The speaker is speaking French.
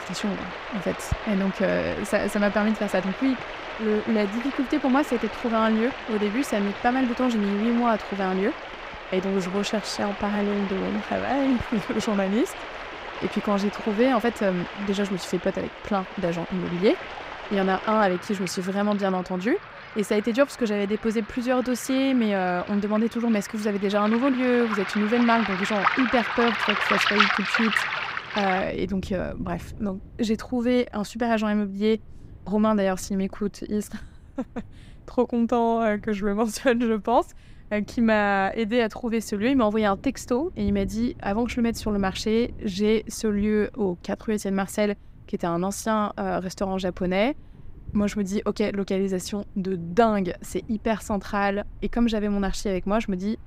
quoi, en fait. Et donc, euh, ça, ça m'a permis de faire ça. Donc oui, le, la difficulté pour moi, ça a été de trouver un lieu. Au début, ça a mis pas mal de temps, j'ai mis huit mois à trouver un lieu. Et donc, je recherchais en parallèle de mon travail, de journaliste. Et puis quand j'ai trouvé, en fait, euh, déjà, je me suis fait pote avec plein d'agents immobiliers. Il y en a un avec qui je me suis vraiment bien entendue. Et ça a été dur parce que j'avais déposé plusieurs dossiers, mais euh, on me demandait toujours, mais est-ce que vous avez déjà un nouveau lieu Vous êtes une nouvelle marque Donc les gens ont hyper peur, tu vois, que tu fasses faillite tout de suite. Euh, et donc, euh, bref, donc, j'ai trouvé un super agent immobilier, Romain d'ailleurs, s'il m'écoute, il sera trop content euh, que je le me mentionne, je pense, euh, qui m'a aidé à trouver ce lieu. Il m'a envoyé un texto et il m'a dit, avant que je le mette sur le marché, j'ai ce lieu au 4 rue Étienne-Marcel, qui était un ancien euh, restaurant japonais. Moi, je me dis, ok, localisation de dingue, c'est hyper central. Et comme j'avais mon archi avec moi, je me dis,